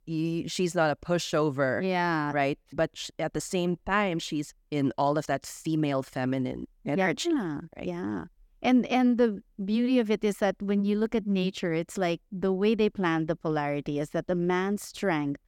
you, she's not a pushover yeah right but sh- at the same time she's in all of that female feminine energy, yeah. Right? yeah and and the beauty of it is that when you look at nature it's like the way they plan the polarity is that the man's